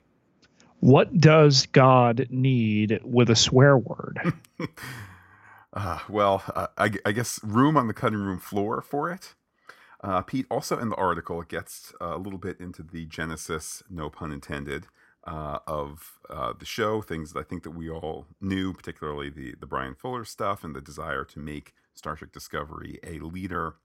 What does God need with a swear word? uh, well, uh, I, I guess room on the cutting room floor for it. Uh, Pete also in the article, it gets a little bit into the Genesis, no pun intended uh, of uh, the show things that I think that we all knew, particularly the, the Brian Fuller stuff and the desire to make, Star Trek Discovery, a leader